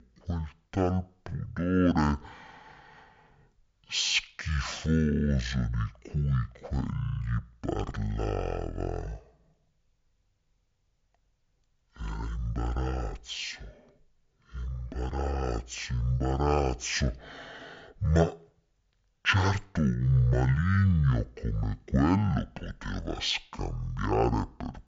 quel tal pudore schifoso di cui quegli parlava. Era imbarazzo, imbarazzo, imbarazzo, ma. Certo un maligno come quello poteva scambiare per